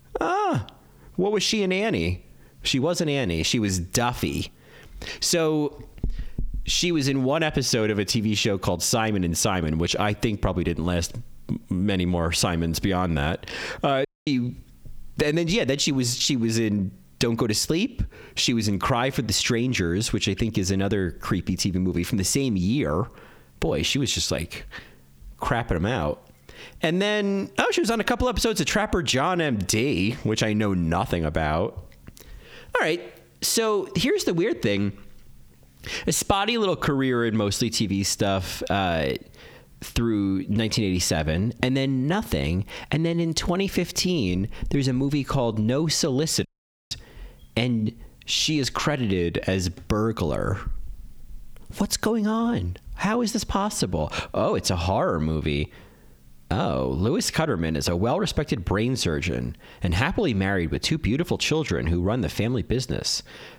Ah. What was she an Annie? She was not Annie. She was Duffy. So she was in one episode of a TV show called Simon and Simon, which I think probably didn't last many more simons beyond that uh she and then yeah then she was she was in don't go to sleep she was in cry for the strangers which i think is another creepy tv movie from the same year boy she was just like crapping them out and then oh she was on a couple episodes of trapper john md which i know nothing about all right so here's the weird thing a spotty little career in mostly tv stuff uh, through 1987 and then nothing and then in 2015 there's a movie called No Solicitors and she is credited as burglar what's going on how is this possible oh it's a horror movie oh louis cutterman is a well respected brain surgeon and happily married with two beautiful children who run the family business